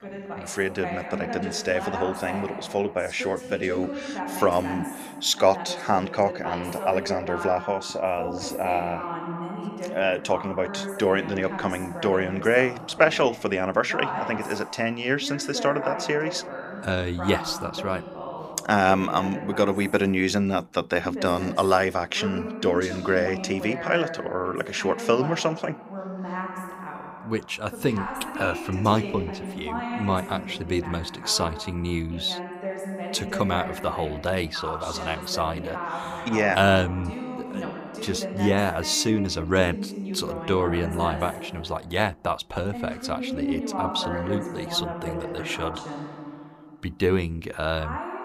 i'm afraid to admit that i didn't stay for the whole thing, but it was followed by a short video from scott hancock and alexander vlahos as uh, uh, talking about dorian, the upcoming dorian gray special for the anniversary. i think it is it 10 years since they started that series. Uh, yes, that's right. Um, um, we got a wee bit of news in that that they have done a live action dorian gray tv pilot or like a short film or something. Which I think, uh, from my point of view, might actually be the most exciting news to come out of the whole day, sort of as an outsider. Yeah. Um, just, yeah, as soon as I read sort of Dorian live action, I was like, yeah, that's perfect. Actually, it's absolutely something that they should be doing. Um,